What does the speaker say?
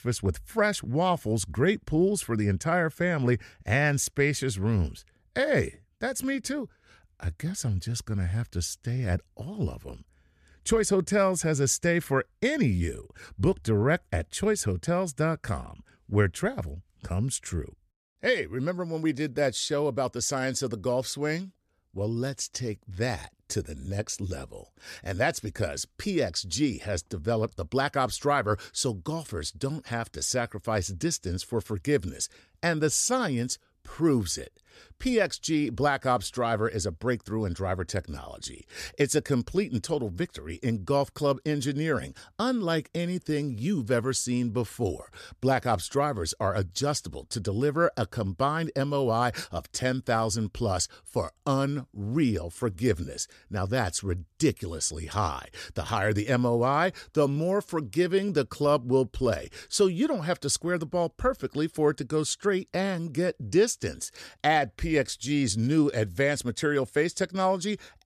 with fresh waffles, great pools for the entire family, and spacious rooms. Hey, that's me too! I guess I'm just gonna have to stay at all of them. Choice Hotels has a stay for any you. Book direct at choicehotels.com where travel comes true. Hey, remember when we did that show about the science of the golf swing? Well, let's take that to the next level. And that's because PXG has developed the Black Ops driver so golfers don't have to sacrifice distance for forgiveness. And the science. Proves it, PXG Black Ops driver is a breakthrough in driver technology. It's a complete and total victory in golf club engineering, unlike anything you've ever seen before. Black Ops drivers are adjustable to deliver a combined MOI of ten thousand plus for unreal forgiveness. Now that's ridiculously high. The higher the MOI, the more forgiving the club will play. So you don't have to square the ball perfectly for it to go straight and get dis add pxg's new advanced material face technology